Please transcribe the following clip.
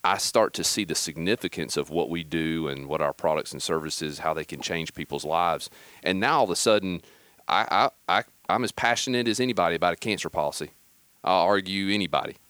i start to see the significance of what we do and what our products and services how they can change people's lives and now all of a sudden I, I, I, i'm as passionate as anybody about a cancer policy i'll argue anybody